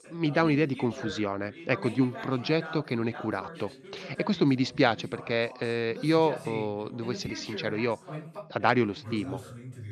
mi dà un'idea di confusione, ecco, di un progetto che non è curato. E questo mi dispiace perché eh, io, oh, devo essere sincero, io... A Dario lo stimo,